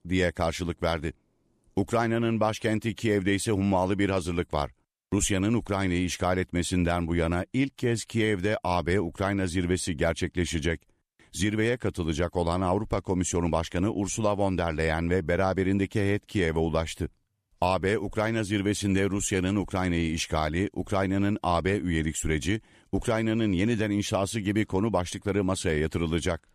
diye karşılık verdi. Ukrayna'nın başkenti Kiev'de ise hummalı bir hazırlık var. Rusya'nın Ukrayna'yı işgal etmesinden bu yana ilk kez Kiev'de AB-Ukrayna zirvesi gerçekleşecek. Zirveye katılacak olan Avrupa Komisyonu Başkanı Ursula von der Leyen ve beraberindeki heyet Kiev'e ulaştı. AB Ukrayna zirvesinde Rusya'nın Ukrayna'yı işgali, Ukrayna'nın AB üyelik süreci, Ukrayna'nın yeniden inşası gibi konu başlıkları masaya yatırılacak.